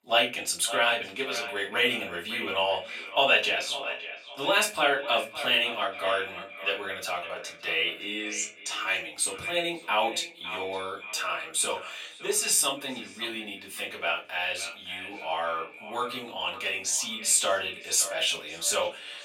like and subscribe and give us a great rating and review and all, all that jazz as well the last part of planning our garden that we're going to talk about today is timing so planning out your time so this is something you really need to think about as you are working on getting seeds started especially and so